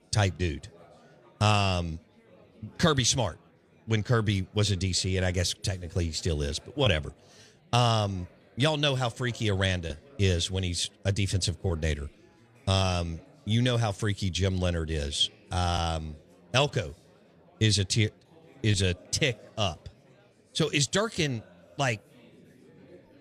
type dude um kirby smart when kirby was a dc and i guess technically he still is but whatever um Y'all know how freaky Aranda is when he's a defensive coordinator. Um, you know how freaky Jim Leonard is. Um, Elko is a tier, is a tick up. So is Durkin like